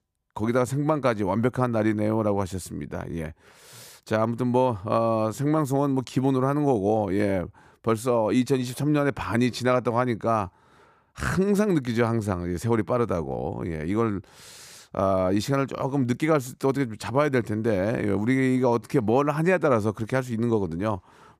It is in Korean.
거기다가 생방까지 완벽한 날이네요라고 하셨습니다. 예, 자 아무튼 뭐 어, 생방송은 뭐 기본으로 하는 거고, 예, 벌써 2023년의 반이 지나갔다고 하니까. 항상 느끼죠 항상. 이제 세월이 빠르다고. 예, 이걸 아, 이 시간을 조금 늦게 갈수 어떻게 좀 잡아야 될 텐데. 예, 우리가 어떻게 뭘 하냐에 따라서 그렇게 할수 있는 거거든요.